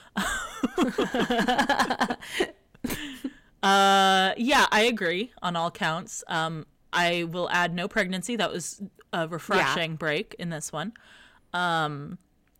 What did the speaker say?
yeah, I agree on all counts. Um, I will add no pregnancy. That was a refreshing yeah. break in this one. Um,